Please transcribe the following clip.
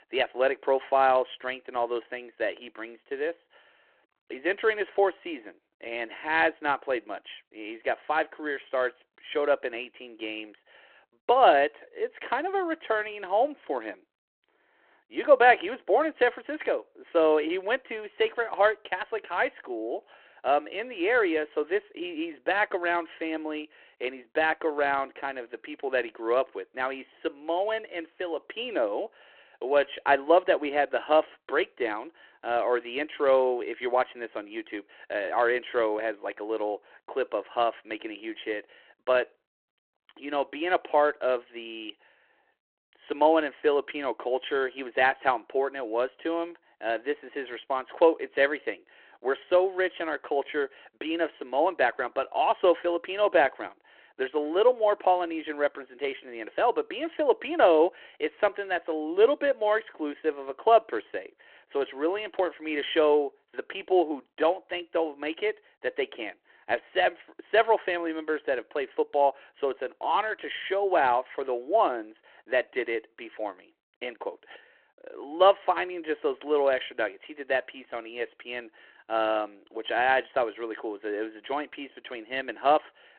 the athletic profile, strength, and all those things that he brings to this. he's entering his fourth season and has not played much. he's got five career starts, showed up in 18 games but it's kind of a returning home for him you go back he was born in san francisco so he went to sacred heart catholic high school um, in the area so this he, he's back around family and he's back around kind of the people that he grew up with now he's samoan and filipino which i love that we had the huff breakdown uh, or the intro if you're watching this on youtube uh, our intro has like a little clip of huff making a huge hit but You know, being a part of the Samoan and Filipino culture, he was asked how important it was to him. Uh, this is his response: "Quote, it's everything. We're so rich in our culture, being of Samoan background, but also Filipino background. There's a little more Polynesian representation in the NFL, but being Filipino, it's something that's a little bit more exclusive of a club per se. So it's really important for me to show the people who don't think they'll make it that they can. I have sev- several family members that have played football, so it's an honor to show out for the ones that did it before me." End quote. Love finding just those little extra nuggets. He did that piece on ESPN, um, which I just thought was really cool. It was a, it was a joint piece between him and Huff.